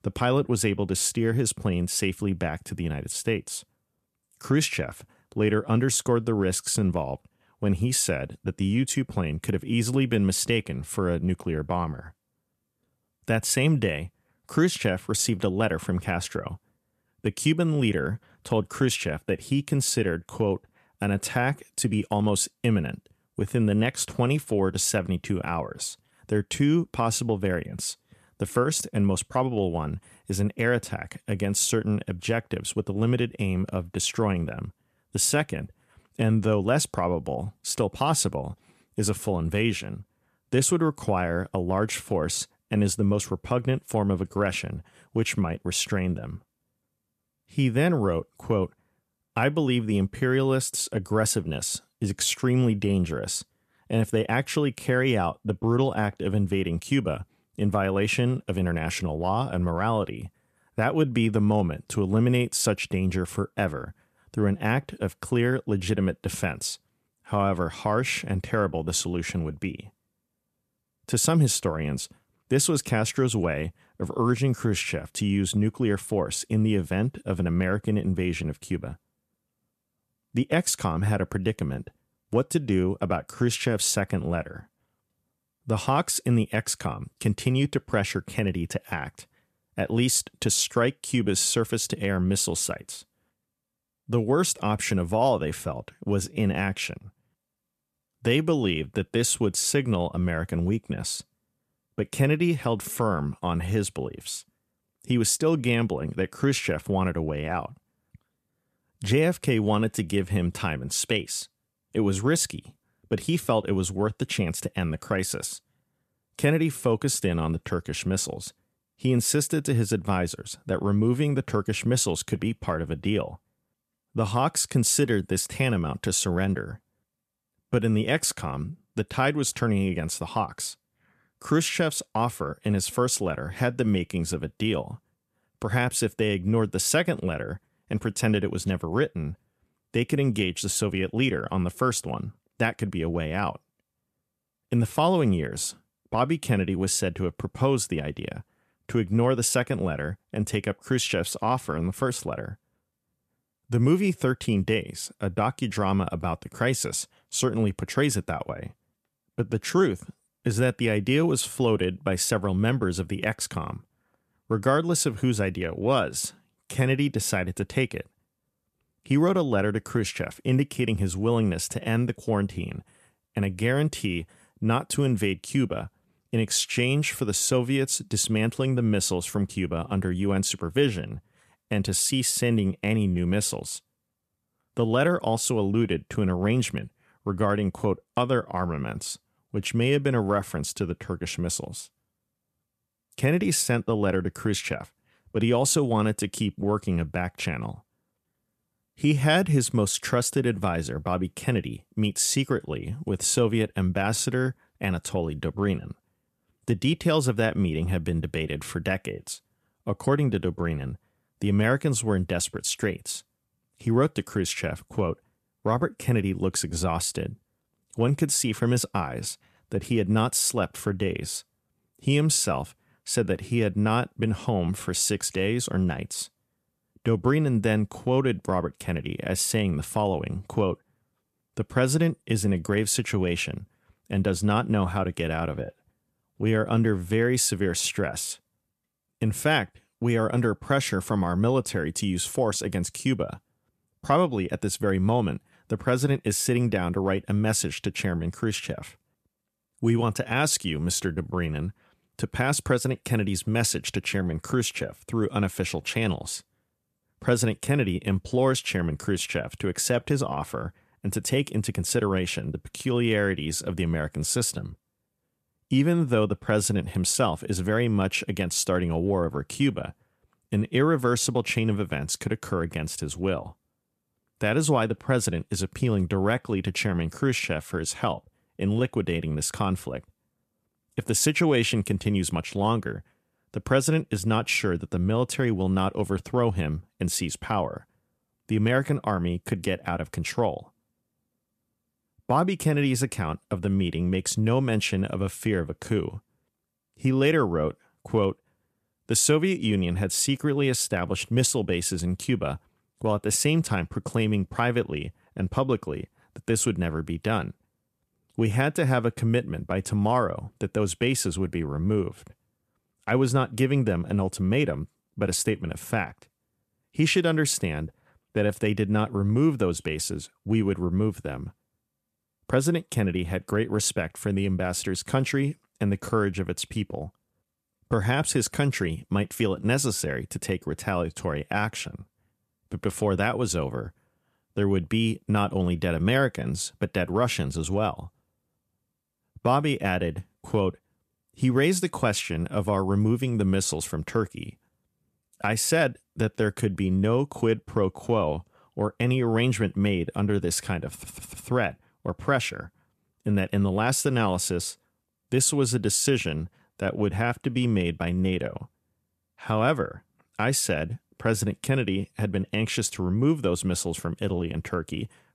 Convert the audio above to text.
the pilot was able to steer his plane safely back to the United States. Khrushchev later underscored the risks involved when he said that the U 2 plane could have easily been mistaken for a nuclear bomber. That same day, Khrushchev received a letter from Castro. The Cuban leader told Khrushchev that he considered, quote, an attack to be almost imminent within the next 24 to 72 hours. There are two possible variants. The first and most probable one is an air attack against certain objectives with the limited aim of destroying them. The second, and though less probable, still possible, is a full invasion. This would require a large force and is the most repugnant form of aggression which might restrain them. He then wrote, quote, I believe the imperialists' aggressiveness is extremely dangerous, and if they actually carry out the brutal act of invading Cuba in violation of international law and morality, that would be the moment to eliminate such danger forever through an act of clear, legitimate defense, however harsh and terrible the solution would be. To some historians, this was Castro's way of urging Khrushchev to use nuclear force in the event of an American invasion of Cuba. The XCOM had a predicament what to do about Khrushchev's second letter. The hawks in the XCOM continued to pressure Kennedy to act, at least to strike Cuba's surface to air missile sites. The worst option of all, they felt, was inaction. They believed that this would signal American weakness. But Kennedy held firm on his beliefs. He was still gambling that Khrushchev wanted a way out. JFK wanted to give him time and space. It was risky, but he felt it was worth the chance to end the crisis. Kennedy focused in on the Turkish missiles. He insisted to his advisors that removing the Turkish missiles could be part of a deal. The Hawks considered this tantamount to surrender. But in the XCOM, the tide was turning against the Hawks. Khrushchev's offer in his first letter had the makings of a deal. Perhaps if they ignored the second letter and pretended it was never written, they could engage the Soviet leader on the first one. That could be a way out. In the following years, Bobby Kennedy was said to have proposed the idea to ignore the second letter and take up Khrushchev's offer in the first letter. The movie 13 Days, a docudrama about the crisis, certainly portrays it that way. But the truth, is that the idea was floated by several members of the XCOM. Regardless of whose idea it was, Kennedy decided to take it. He wrote a letter to Khrushchev indicating his willingness to end the quarantine and a guarantee not to invade Cuba in exchange for the Soviets dismantling the missiles from Cuba under UN supervision and to cease sending any new missiles. The letter also alluded to an arrangement regarding, quote, "other armaments. Which may have been a reference to the Turkish missiles. Kennedy sent the letter to Khrushchev, but he also wanted to keep working a back channel. He had his most trusted adviser, Bobby Kennedy, meet secretly with Soviet Ambassador Anatoly Dobrinin. The details of that meeting have been debated for decades. According to Dobrinin, the Americans were in desperate straits. He wrote to Khrushchev, quote, Robert Kennedy looks exhausted one could see from his eyes that he had not slept for days. he himself said that he had not been home for six days or nights. dobrynin then quoted robert kennedy as saying the following: quote, "the president is in a grave situation and does not know how to get out of it. we are under very severe stress. in fact, we are under pressure from our military to use force against cuba. probably at this very moment. The president is sitting down to write a message to Chairman Khrushchev. We want to ask you, Mr. Dobrynin, to pass President Kennedy's message to Chairman Khrushchev through unofficial channels. President Kennedy implores Chairman Khrushchev to accept his offer and to take into consideration the peculiarities of the American system. Even though the president himself is very much against starting a war over Cuba, an irreversible chain of events could occur against his will. That is why the president is appealing directly to Chairman Khrushchev for his help in liquidating this conflict. If the situation continues much longer, the president is not sure that the military will not overthrow him and seize power. The American army could get out of control. Bobby Kennedy's account of the meeting makes no mention of a fear of a coup. He later wrote quote, The Soviet Union had secretly established missile bases in Cuba. While at the same time proclaiming privately and publicly that this would never be done. We had to have a commitment by tomorrow that those bases would be removed. I was not giving them an ultimatum, but a statement of fact. He should understand that if they did not remove those bases, we would remove them. President Kennedy had great respect for the Ambassador's country and the courage of its people. Perhaps his country might feel it necessary to take retaliatory action. But before that was over, there would be not only dead Americans, but dead Russians as well. Bobby added, quote, He raised the question of our removing the missiles from Turkey. I said that there could be no quid pro quo or any arrangement made under this kind of threat or pressure, and that in the last analysis, this was a decision that would have to be made by NATO. However, I said, President Kennedy had been anxious to remove those missiles from Italy and Turkey